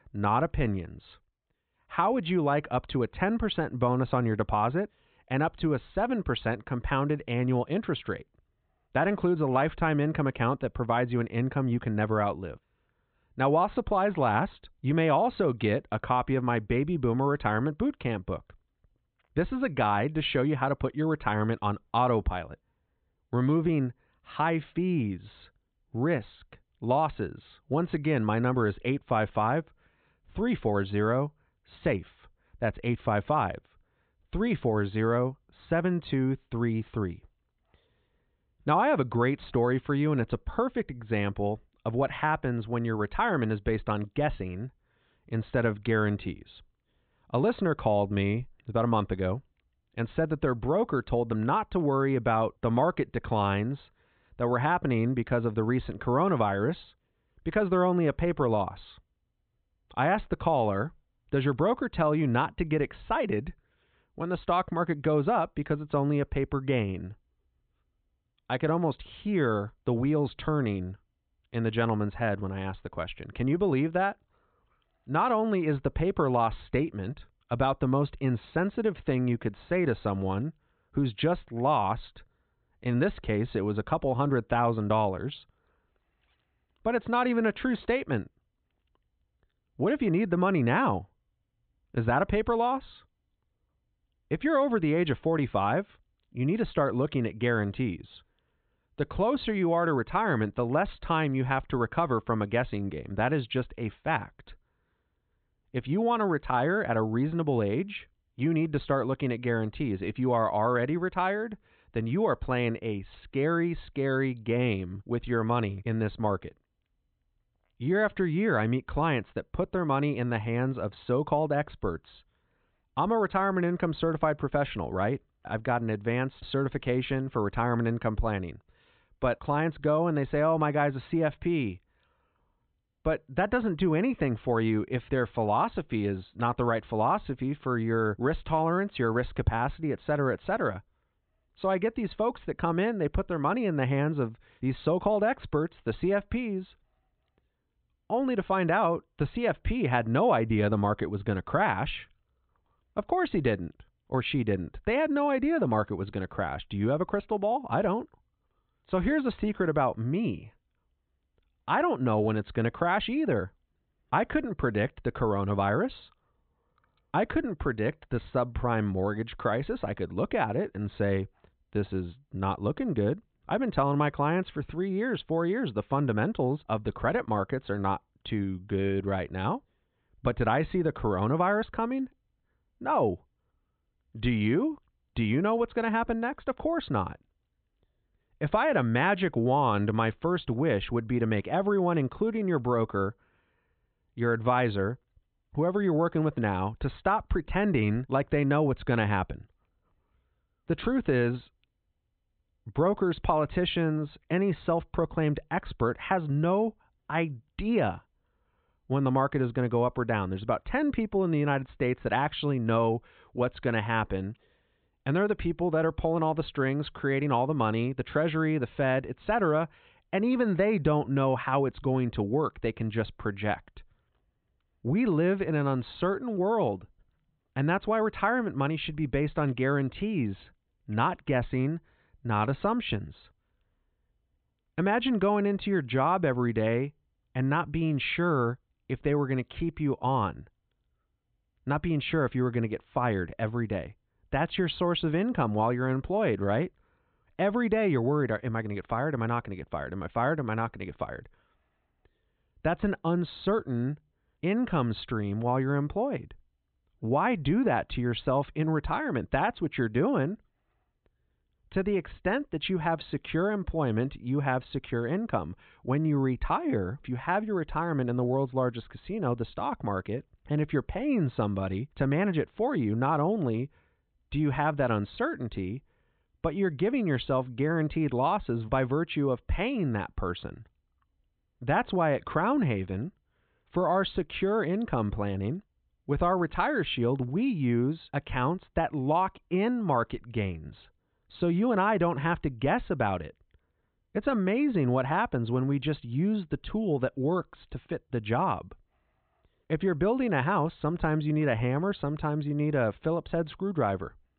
not opinions. How would you like up to a 10% bonus on your deposit and up to a 7% compounded annual interest rate? That includes a lifetime income account that provides you an income you can never outlive. Now, while supplies last, you may also get a copy of my Baby Boomer Retirement Bootcamp book. This is a guide to show you how to put your retirement on autopilot, removing High fees, risk, losses. Once again, my number is 855 340 SAFE. That's 855 340 7233. Now, I have a great story for you, and it's a perfect example of what happens when your retirement is based on guessing instead of guarantees. A listener called me about a month ago and said that their broker told them not to worry about the market declines. That were happening because of the recent coronavirus because they're only a paper loss. I asked the caller, Does your broker tell you not to get excited when the stock market goes up because it's only a paper gain? I could almost hear the wheels turning in the gentleman's head when I asked the question Can you believe that? Not only is the paper loss statement about the most insensitive thing you could say to someone who's just lost. In this case, it was a couple hundred thousand dollars, but it's not even a true statement. What if you need the money now? Is that a paper loss? If you're over the age of 45, you need to start looking at guarantees. The closer you are to retirement, the less time you have to recover from a guessing game. That is just a fact. If you want to retire at a reasonable age, you need to start looking at guarantees. If you are already retired, then you are playing a scary scary game with your money in this market year after year i meet clients that put their money in the hands of so-called experts i'm a retirement income certified professional right i've got an advanced certification for retirement income planning but clients go and they say oh my guy's a cfp but that doesn't do anything for you if their philosophy is not the right philosophy for your risk tolerance your risk capacity etc cetera, etc cetera. So, I get these folks that come in, they put their money in the hands of these so called experts, the CFPs, only to find out the CFP had no idea the market was going to crash. Of course, he didn't, or she didn't. They had no idea the market was going to crash. Do you have a crystal ball? I don't. So, here's a secret about me I don't know when it's going to crash either. I couldn't predict the coronavirus, I couldn't predict the subprime mortgage crisis. I could look at it and say, this is not looking good. I've been telling my clients for three years, four years, the fundamentals of the credit markets are not too good right now. But did I see the coronavirus coming? No. Do you? Do you know what's going to happen next? Of course not. If I had a magic wand, my first wish would be to make everyone, including your broker, your advisor, whoever you're working with now, to stop pretending like they know what's going to happen. The truth is, brokers, politicians, any self-proclaimed expert has no idea when the market is going to go up or down. there's about 10 people in the united states that actually know what's going to happen. and they're the people that are pulling all the strings, creating all the money, the treasury, the fed, etc. and even they don't know how it's going to work. they can just project. we live in an uncertain world. and that's why retirement money should be based on guarantees, not guessing. Not assumptions. Imagine going into your job every day and not being sure if they were going to keep you on, not being sure if you were going to get fired every day. That's your source of income while you're employed, right? Every day you're worried, am I going to get fired? Am I not going to get fired? Am I fired? Am I not going to get fired? That's an uncertain income stream while you're employed. Why do that to yourself in retirement? That's what you're doing. To the extent that you have secure employment, you have secure income. When you retire, if you have your retirement in the world's largest casino, the stock market, and if you're paying somebody to manage it for you, not only do you have that uncertainty, but you're giving yourself guaranteed losses by virtue of paying that person. That's why at Crownhaven, for our secure income planning, with our Retire Shield, we use accounts that lock in market gains. So, you and I don't have to guess about it. It's amazing what happens when we just use the tool that works to fit the job. If you're building a house, sometimes you need a hammer, sometimes you need a Phillips head screwdriver.